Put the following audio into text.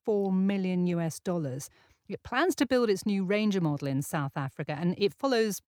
million US dollars it plans to build its new Ranger model in South Africa and it follows